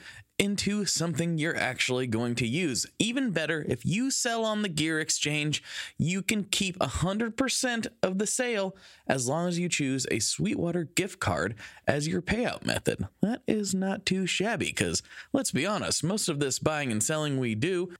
into something you're actually going to use. Even better, if you sell on the Gear Exchange, you can keep 100% of the sale as long as you choose a Sweetwater gift card as your payout method. That is not too shabby, because let's be honest, most of this buying and selling we do